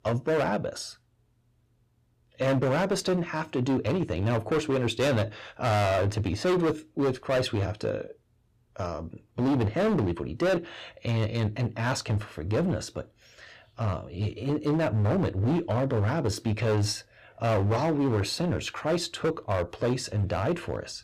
of Barabbas. And Barabbas didn't have to do anything. Now, of course, we understand that uh, to be saved with, with Christ, we have to um, believe in Him, believe what He did, and and, and ask Him for forgiveness. But uh, in, in that moment, we are Barabbas because uh, while we were sinners, Christ took our place and died for us.